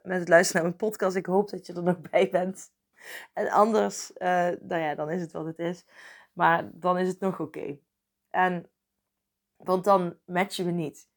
met het luisteren naar mijn podcast. Ik hoop dat je er nog bij bent. En anders... Uh, nou ja, dan is het wat het is. Maar dan is het nog oké. Okay. En... Want dan matchen we niet.